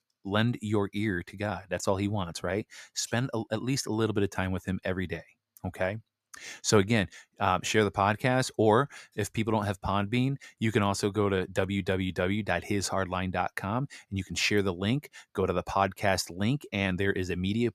lend your ear to god. That's all he wants, right? Spend a, at least a little bit of time with him every day, okay? So, again, uh, share the podcast, or if people don't have pond Bean, you can also go to www.hishardline.com and you can share the link. Go to the podcast link, and there is a media